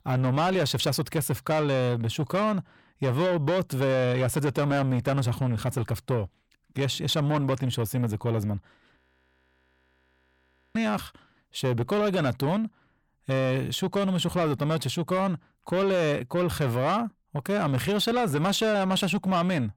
אנומליה שאפשר לעשות כסף קל בשוק ההון, יבוא בוט ויעשה את זה יותר מהר מאיתנו שאנחנו נלחץ על כפתור. יש, יש המון בוטים שעושים את זה כל הזמן. להניח שבכל רגע נתון, שוק ההון הוא משוכלל, זאת אומרת ששוק ההון, כל, כל חברה, אוקיי, המחיר שלה זה מה, ש, מה שהשוק מאמין,